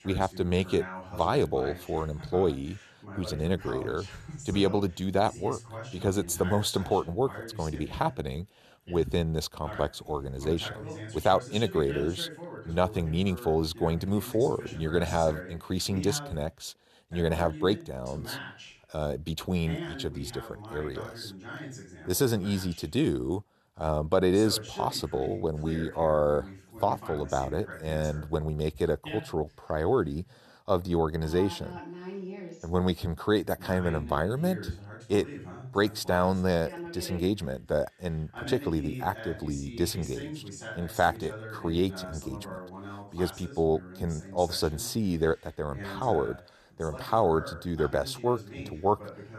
we have to make it viable for an employee who's an integrator to be able to do that work because it's the most important work that's going to be happening within this complex organization without integrators nothing meaningful is going to move forward and you're going to have increasing disconnects and you're going to have breakdowns uh, between each of these different areas this isn't easy to do um, but it is possible when we are thoughtful about it and when we make it a cultural priority of the organization. And when we can create that kind of an environment, it breaks down the disengagement, the, and particularly the actively disengaged. In fact, it creates engagement because people can all of a sudden see they're, that they're empowered. They're empowered to do their best work and to work.